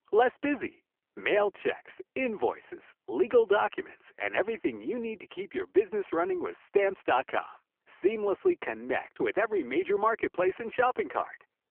less busy. Mail checks, invoices, legal documents, and everything you need to keep your business running with Stamps.com seamlessly connect with every major marketplace and shopping cart.